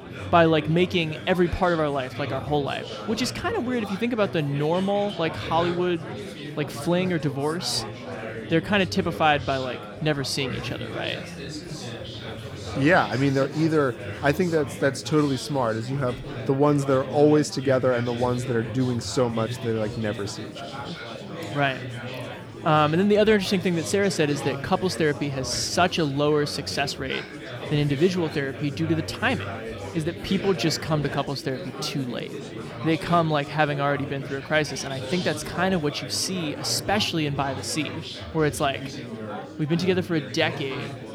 by like making every part of our life like our whole life, which is kind of weird if you think about the normal like Hollywood like fling or divorce. They're kind of typified by like never seeing each other, right? Yeah, I mean they're either. I think that's that's totally smart. Is you have the ones that are always together and the ones that are doing so much they like never see each other, right? Um, and then the other interesting thing that Sarah said is that couples therapy has such a lower success rate than individual therapy due to the timing. Is that people just come to couples therapy too late? They come like having already been through a crisis. And I think that's kind of what you see, especially in By the Sea, where it's like, we've been together for a decade.